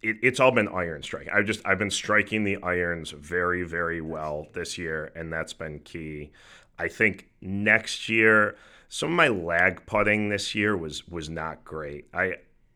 It, it's all been iron striking i've just i've been striking the irons very very well this year and that's been key i think next year some of my lag putting this year was was not great i